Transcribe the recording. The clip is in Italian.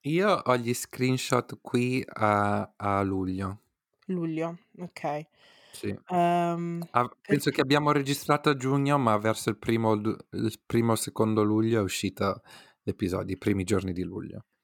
Io ho gli screenshot qui a, a luglio. Luglio, ok. Sì. Um, ah, penso e... che abbiamo registrato a giugno, ma verso il primo e il secondo luglio è uscito l'episodio, i primi giorni di luglio.